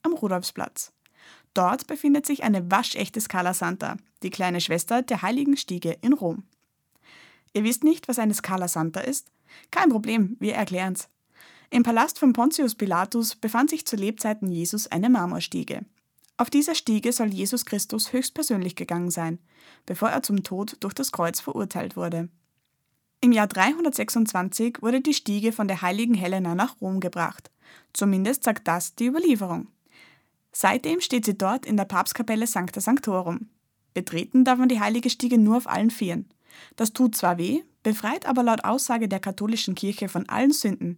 am Rudolfsplatz. Dort befindet sich eine waschechte Scala Santa, die kleine Schwester der Heiligen Stiege in Rom. Ihr wisst nicht, was eine Scala Santa ist? Kein Problem, wir erklären's. Im Palast von Pontius Pilatus befand sich zu Lebzeiten Jesus eine Marmorstiege. Auf dieser Stiege soll Jesus Christus höchstpersönlich gegangen sein, bevor er zum Tod durch das Kreuz verurteilt wurde. Im Jahr 326 wurde die Stiege von der heiligen Helena nach Rom gebracht. Zumindest sagt das die Überlieferung. Seitdem steht sie dort in der Papstkapelle Sancta Sanctorum. Betreten darf man die heilige Stiege nur auf allen vieren. Das tut zwar weh, befreit aber laut Aussage der katholischen Kirche von allen Sünden,